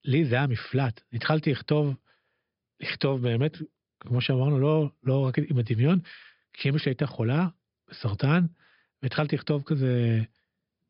לי זה היה מפלט. התחלתי לכתוב, לכתוב באמת, כמו שאמרנו, לא, לא רק עם הדמיון, כי אמא שלי הייתה חולה, בסרטן, והתחלתי לכתוב כזה